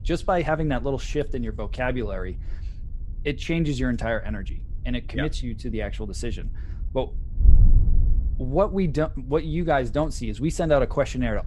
just by having that little shift in your vocabulary it changes your entire energy and it commits yeah. you to the actual decision but what we don't what you guys don't see is we send out a questionnaire to